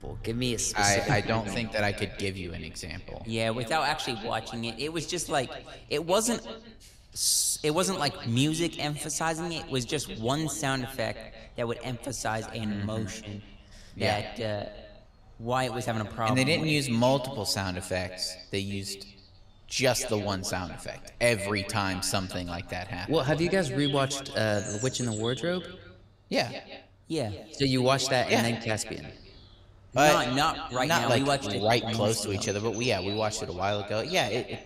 Give me a specific. I, I don't idea. think that I could give you an example. Yeah, without actually watching it, it was just like it wasn't. It wasn't like music emphasizing it. it was just one sound effect that would emphasize an emotion. Mm-hmm. that yeah. uh, Why it was having a problem? And they didn't with. use multiple sound effects. They used just the one sound effect every time something like that happened. Well, have you guys rewatched uh, *The Witch in the Wardrobe*? Yeah, yeah. So you watched that, yeah. and then Caspian. Not, not right not now. Like we watched it right it close ago. to each other, but we, yeah, we watched it a while ago. Yeah, it, it,